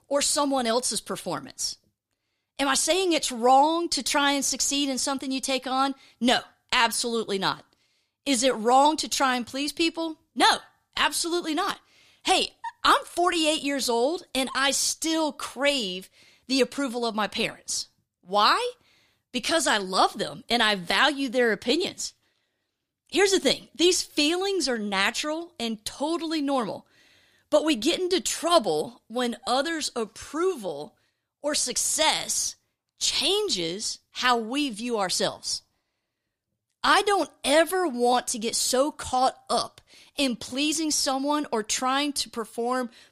or someone else's performance. Am I saying it's wrong to try and succeed in something you take on? No, absolutely not. Is it wrong to try and please people? No, absolutely not. Hey, I'm 48 years old and I still crave the approval of my parents. Why? Because I love them and I value their opinions. Here's the thing these feelings are natural and totally normal, but we get into trouble when others' approval or success changes how we view ourselves. I don't ever want to get so caught up in pleasing someone or trying to perform